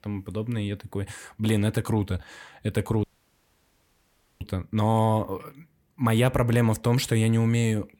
и тому подобное. И я такой, блин, это круто. Это круто. Но моя проблема в том, что я не умею